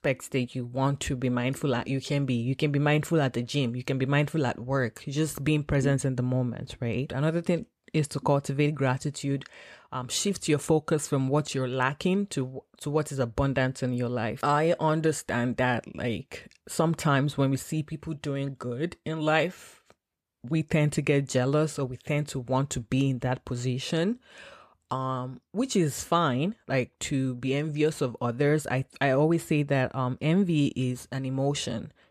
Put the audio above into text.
that you want to be mindful at you can be you can be mindful at the gym you can be mindful at work you're just being present in the moment right another thing is to cultivate gratitude um shift your focus from what you're lacking to to what is abundant in your life i understand that like sometimes when we see people doing good in life we tend to get jealous or we tend to want to be in that position um which is fine like to be envious of others i i always say that um envy is an emotion